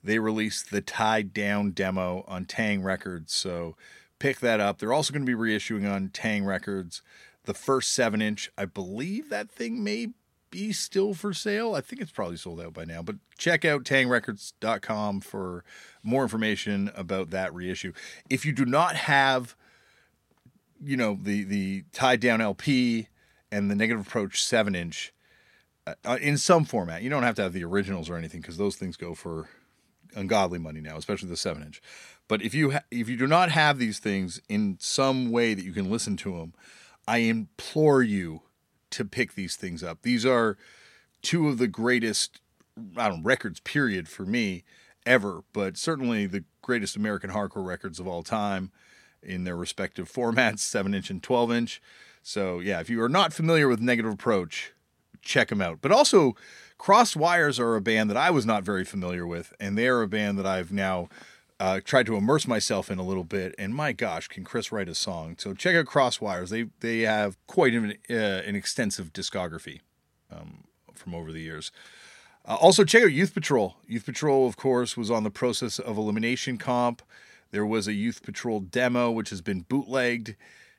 they released the tied down demo on tang records so pick that up they're also going to be reissuing on tang records the first 7 inch i believe that thing may be still for sale i think it's probably sold out by now but check out tangrecords.com for more information about that reissue if you do not have you know the the tied down lp and the negative approach 7 inch uh, in some format. You don't have to have the originals or anything cuz those things go for ungodly money now, especially the 7-inch. But if you ha- if you do not have these things in some way that you can listen to them, I implore you to pick these things up. These are two of the greatest I do records period for me ever, but certainly the greatest American hardcore records of all time in their respective formats, 7-inch and 12-inch. So, yeah, if you are not familiar with Negative Approach, Check them out, but also Crosswires are a band that I was not very familiar with, and they are a band that I've now uh, tried to immerse myself in a little bit. And my gosh, can Chris write a song? So check out Crosswires; they they have quite an, uh, an extensive discography um, from over the years. Uh, also, check out Youth Patrol. Youth Patrol, of course, was on the process of Elimination Comp. There was a Youth Patrol demo, which has been bootlegged.